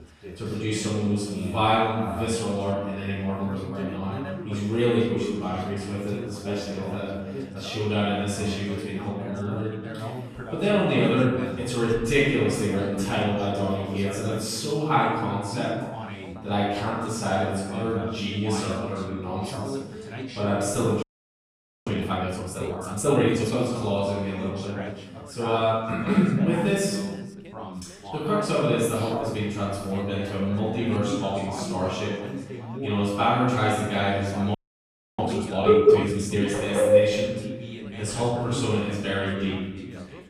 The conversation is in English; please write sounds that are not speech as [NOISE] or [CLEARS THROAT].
to produce some of the most violent visceral art in any Marvel book right now. He's really pushing the boundaries with it. Especially with a, a showdown in this issue between Hulk and Wolverine. But then on the other, it's a ridiculously written title by Donnie Cates. And it's so high concept that I can't decide if it's utter genius or utter nonsense. But I'm still intrigued to find out. So I'm still, so I'm still reading. So it's got its claws in me a little bit. So uh, [CLEARS THROAT] with this... The crux of it is the Hulk has been transformed into a multiverse hopping starship. You know, as Banner tries to guide his monstrous body to his mysterious destination, his Hulk persona is buried deep.